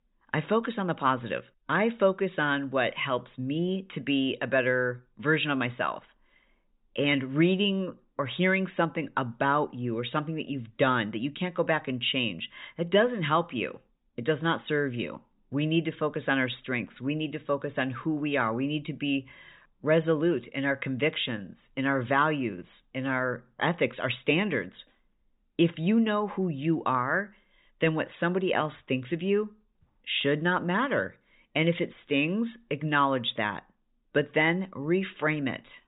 I focus on the positive. I focus on what helps me to be a better version of myself. And reading or hearing something about you or something that you've done that you can't go back and change, that doesn't help you. It does not serve you. We need to focus on our strengths. We need to focus on who we are. We need to be Resolute in our convictions, in our values, in our ethics, our standards. If you know who you are, then what somebody else thinks of you should not matter. And if it stings, acknowledge that, but then reframe it.